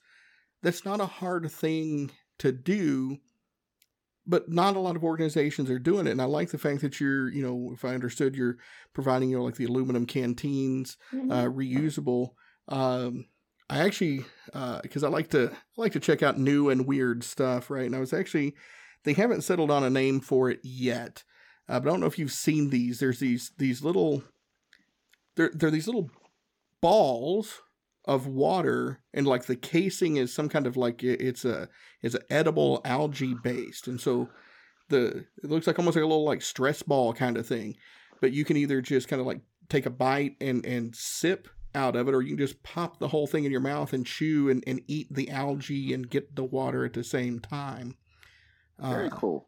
that's not a hard thing to do. But not a lot of organizations are doing it, and I like the fact that you're, you know, if I understood, you're providing you know, like the aluminum canteens, uh, mm-hmm. reusable. Um, I actually, because uh, I like to I like to check out new and weird stuff, right? And I was actually, they haven't settled on a name for it yet, uh, but I don't know if you've seen these. There's these these little, they're, they're these little balls. Of water and like the casing is some kind of like it's a it's an edible algae based and so the it looks like almost like a little like stress ball kind of thing but you can either just kind of like take a bite and and sip out of it or you can just pop the whole thing in your mouth and chew and and eat the algae and get the water at the same time. Uh, Very